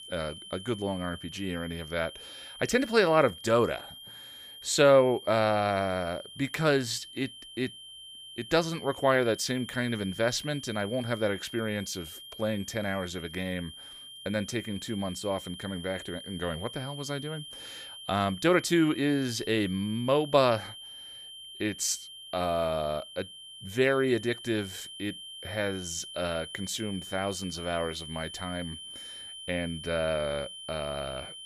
a, a good long RPG or any of that. I tend to play a lot of Dota, so uh, because it it. It doesn't require that same kind of investment, and I won't have that experience of playing 10 hours of a game, and then taking two months off and coming back to it and going, "What the hell was I doing?" Um, Dota 2 is a MOBA. It's uh, a very addictive. It has uh, consumed thousands of hours of my time, and